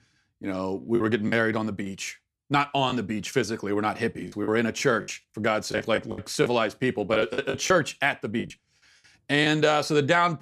You know, we were getting married on the beach—not on the beach physically. We're not hippies. We were in a church, for God's sake, like like civilized people. But a, a church at the beach, and uh, so the